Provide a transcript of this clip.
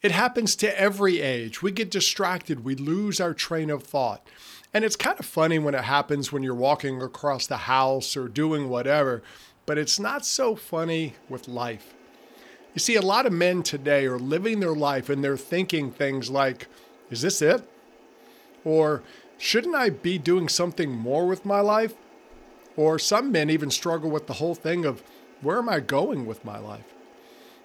It happens to every age. We get distracted. We lose our train of thought. And it's kind of funny when it happens when you're walking across the house or doing whatever, but it's not so funny with life. You see, a lot of men today are living their life and they're thinking things like, is this it? Or, Shouldn't I be doing something more with my life? Or some men even struggle with the whole thing of where am I going with my life?